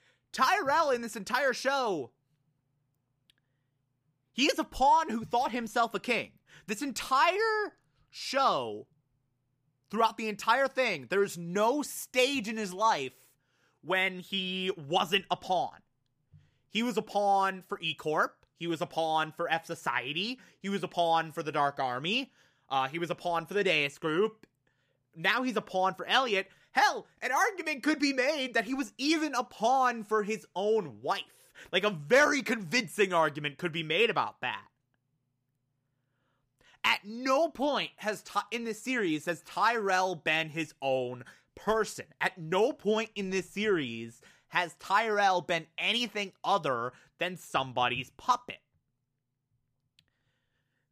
Tyrell in this entire show, he is a pawn who thought himself a king. This entire show, throughout the entire thing, there is no stage in his life when he wasn't a pawn. He was a pawn for E Corp, he was a pawn for F Society, he was a pawn for the Dark Army. Uh, he was a pawn for the Deus group. Now he's a pawn for Elliot. Hell, an argument could be made that he was even a pawn for his own wife. Like a very convincing argument could be made about that. At no point has Ty- in this series has Tyrell been his own person. At no point in this series has Tyrell been anything other than somebody's puppet.